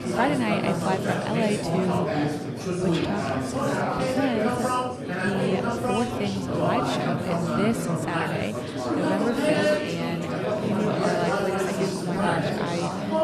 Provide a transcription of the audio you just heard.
friday night i fly from la to Wichita, Kansas, because the Four Things Live Show is this Saturday, November fifth. And if you are like, wait a second, oh my gosh, I